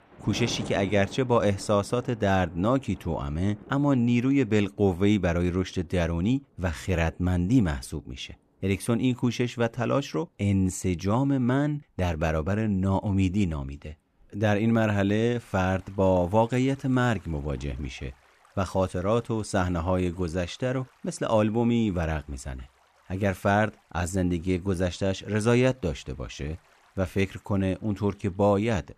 کوششی که اگرچه با احساسات دردناکی تو اما نیروی بلقوهی برای رشد درونی و خیرتمندی محسوب میشه. اریکسون این کوشش و تلاش رو انسجام من در برابر ناامیدی نامیده. در این مرحله فرد با واقعیت مرگ مواجه میشه و خاطرات و صحنه‌های گذشته رو مثل آلبومی ورق میزنه. اگر فرد از زندگی گذشتش رضایت داشته باشه و فکر کنه اونطور که باید